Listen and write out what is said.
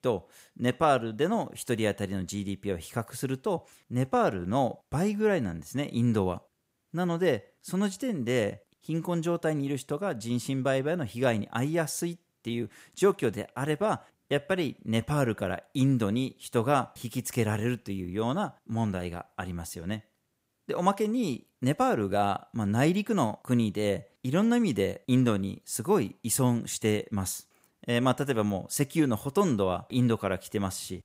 とネパールでの一人当たりの GDP を比較するとネパールの倍ぐらいなんですねインドは。なのでその時点で貧困状態にいる人が人身売買の被害に遭いやすいっていう状況であれば、やっぱりネパールからインドに人が引きつけられるというような問題がありますよね。で、おまけにネパールがまあ内陸の国でいろんな意味でインドにすごい依存してます。えー、まあ例えばもう石油のほとんどはインドから来てますし